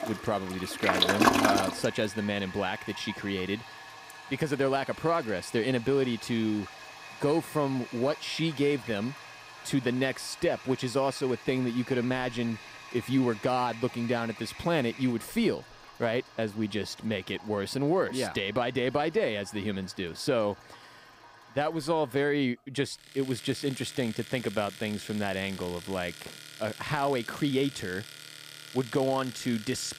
would probably describe them, uh, such as the man in black that she created, because of their lack of progress, their inability to go from what she gave them to the next step, which is also a thing that you could imagine if you were God looking down at this planet, you would feel right as we just make it worse and worse yeah. day by day by day as the humans do so that was all very just it was just interesting to think about things from that angle of like uh, how a creator would go on to